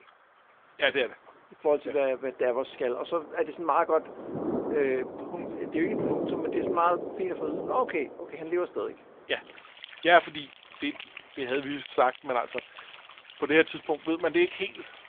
Ja, det er det. I forhold til, ja. hvad, hvad Davos skal. Og så er det sådan meget godt... Øh, punkt, det er jo ikke et punktum, men det er sådan meget fint at få ud. Okay, okay, han lever stadig. Ja, ja fordi det, det havde vi vist sagt, men altså... På det her tidspunkt ved man det ikke helt.